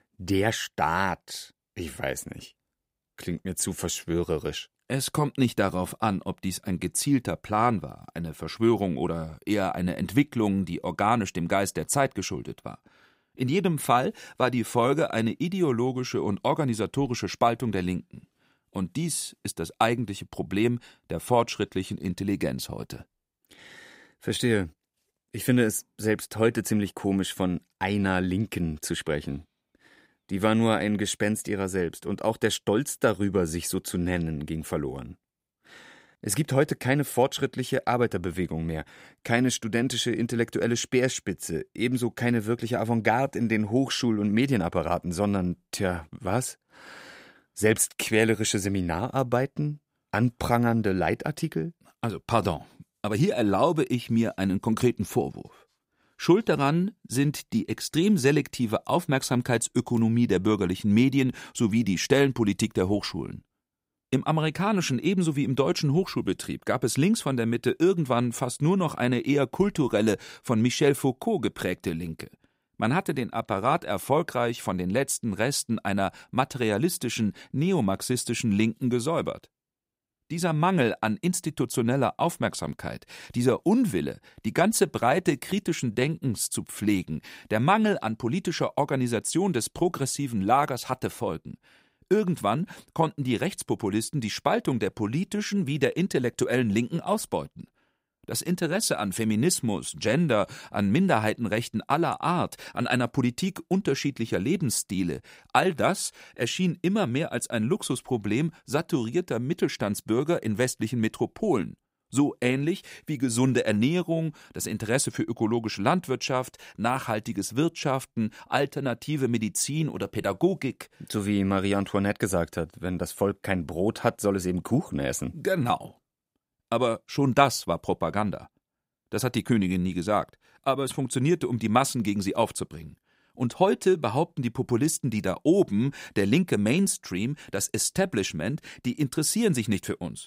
der Staat. Ich weiß nicht. klingt mir zu verschwörerisch. Es kommt nicht darauf an, ob dies ein gezielter Plan war, eine Verschwörung oder eher eine Entwicklung, die organisch dem Geist der Zeit geschuldet war. In jedem Fall war die Folge eine ideologische und organisatorische Spaltung der Linken. Und dies ist das eigentliche Problem der fortschrittlichen Intelligenz heute. Verstehe, ich finde es selbst heute ziemlich komisch von einer Linken zu sprechen. Die war nur ein Gespenst ihrer selbst, und auch der Stolz darüber, sich so zu nennen, ging verloren. Es gibt heute keine fortschrittliche Arbeiterbewegung mehr, keine studentische intellektuelle Speerspitze, ebenso keine wirkliche Avantgarde in den Hochschul- und Medienapparaten, sondern tja, was? Selbstquälerische Seminararbeiten? Anprangernde Leitartikel? Also, pardon. Aber hier erlaube ich mir einen konkreten Vorwurf. Schuld daran sind die extrem selektive Aufmerksamkeitsökonomie der bürgerlichen Medien sowie die Stellenpolitik der Hochschulen. Im amerikanischen ebenso wie im deutschen Hochschulbetrieb gab es links von der Mitte irgendwann fast nur noch eine eher kulturelle, von Michel Foucault geprägte Linke. Man hatte den Apparat erfolgreich von den letzten Resten einer materialistischen, neomarxistischen Linken gesäubert. Dieser Mangel an institutioneller Aufmerksamkeit, dieser Unwille, die ganze Breite kritischen Denkens zu pflegen, der Mangel an politischer Organisation des progressiven Lagers hatte Folgen. Irgendwann konnten die Rechtspopulisten die Spaltung der politischen wie der intellektuellen Linken ausbeuten. Das Interesse an Feminismus, Gender, an Minderheitenrechten aller Art, an einer Politik unterschiedlicher Lebensstile, all das erschien immer mehr als ein Luxusproblem saturierter Mittelstandsbürger in westlichen Metropolen, so ähnlich wie gesunde Ernährung, das Interesse für ökologische Landwirtschaft, nachhaltiges Wirtschaften, alternative Medizin oder Pädagogik. So wie Marie Antoinette gesagt hat, wenn das Volk kein Brot hat, soll es eben Kuchen essen. Genau. Aber schon das war Propaganda. Das hat die Königin nie gesagt. Aber es funktionierte, um die Massen gegen sie aufzubringen. Und heute behaupten die Populisten, die da oben, der linke Mainstream, das Establishment, die interessieren sich nicht für uns,